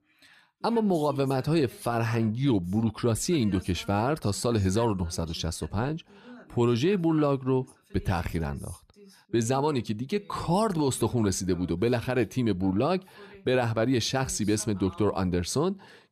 اما مقاومت های فرهنگی و بروکراسی این دو کشور تا سال 1965 پروژه بورلاک رو به تأخیر انداخت به زمانی که دیگه کارد به استخون رسیده بود و بالاخره تیم بورلاگ به رهبری شخصی به اسم دکتر اندرسون